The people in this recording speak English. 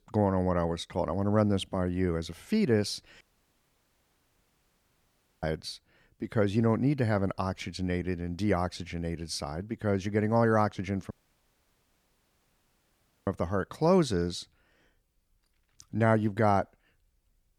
going on what I was told. I want to run this by you. As a fetus, sides because you don't need to have an oxygenated and deoxygenated side because you're getting all your oxygen from of the heart closes. Now you've got.